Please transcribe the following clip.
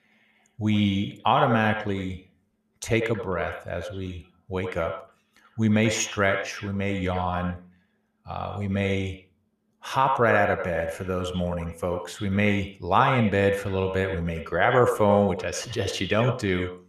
we automatically take a breath as we wake up, we may stretch, we may yawn, uh, we may Hop right out of bed for those morning folks. We may lie in bed for a little bit. We may grab our phone, which I suggest you don't do.